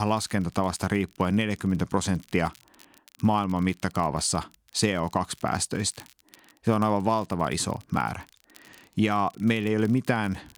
laskentatavasta riippuen 40 prosenttia maailman mittakaavassa CO2-päästöistä. Se on aivan valtava iso määrä. Ja meillä ei ole mitään